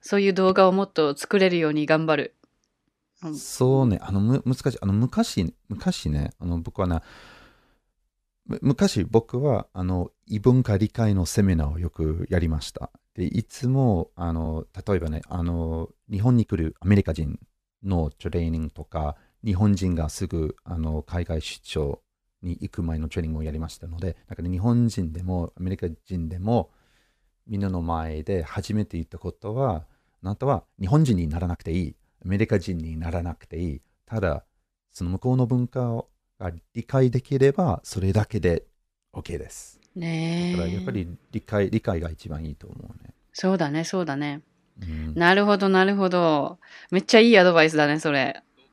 そういう動画をもっと作れるように頑張るそうねあのむ、難しい、あの昔,昔ねあの僕な昔、僕は、昔僕は、異文化理解のセミナーをよくやりました。で、いつも、あの例えばねあの、日本に来るアメリカ人のトレーニングとか、日本人がすぐあの海外出張に行く前のトレーニングをやりましたので、かね、日本人でも、アメリカ人でも、みんなの前で初めて言ったことは、なんとは日本人にならなくていい。アメリカ人にならなくていいただその向こうの文化を理解できればそれだけで OK ですねえやっぱり理解理解が一番いいと思うねそうだねそうだね、うん、なるほどなるほどめっちゃいいアドバイスだねそれ